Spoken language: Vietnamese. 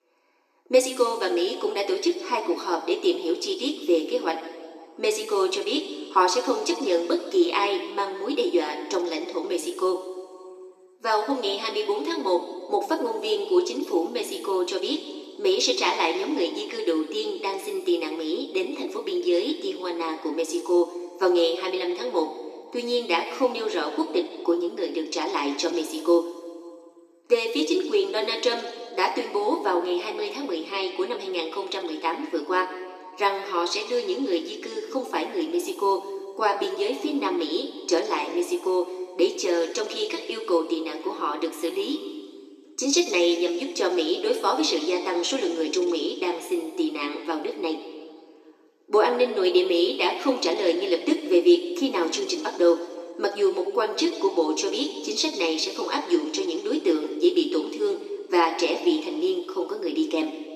Mexico và Mỹ cũng đã tổ chức hai cuộc họp để tìm hiểu chi tiết về kế hoạch. Mexico cho biết họ sẽ không chấp nhận bất kỳ ai mang mối đe dọa trong lãnh thổ Mexico. Vào hôm ngày 24 tháng 1, một phát ngôn viên của chính phủ Mexico cho biết Mỹ sẽ trả lại nhóm người di cư đầu tiên đang xin tị nạn Mỹ đến thành phố biên giới Tijuana của Mexico vào ngày 25 tháng 1, tuy nhiên đã không nêu rõ quốc tịch của những người được trả lại cho Mexico. Về phía chính quyền, Donald Trump đã tuyên bố vào ngày 20 tháng 12 của năm 2018 vừa qua rằng họ sẽ đưa những người di cư không phải người Mexico qua biên giới phía Nam Mỹ trở lại Mexico để chờ trong khi các yêu cầu tị nạn của họ được xử lý. Chính sách này nhằm giúp cho Mỹ đối phó với sự gia tăng số lượng người Trung Mỹ đang xin tị nạn vào nước này. Bộ an ninh nội địa Mỹ đã không trả lời ngay lập tức về việc khi nào chương trình bắt đầu, mặc dù một quan chức của bộ cho biết chính sách này sẽ không áp dụng cho những đối tượng dễ bị tổn thương và trẻ vị thành niên không có người đi kèm.